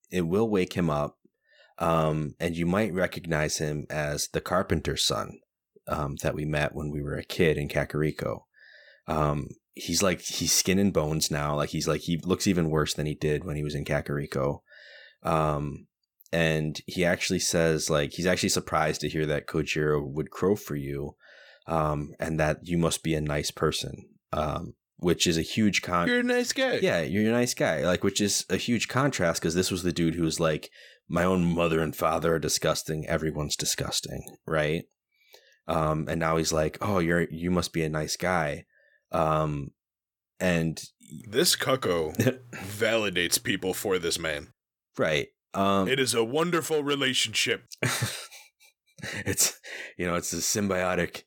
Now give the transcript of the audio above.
it will wake him up. Um and you might recognize him as the carpenter's son um that we met when we were a kid in Kakariko. Um he's like he's skin and bones now. Like he's like he looks even worse than he did when he was in Kakariko. Um and he actually says like he's actually surprised to hear that Kojiro would crow for you. Um, and that you must be a nice person um which is a huge contrast you're a nice guy yeah you're a nice guy like which is a huge contrast cuz this was the dude who was like my own mother and father are disgusting everyone's disgusting right um and now he's like oh you're you must be a nice guy um and this cuckoo validates people for this man right um it is a wonderful relationship it's you know it's a symbiotic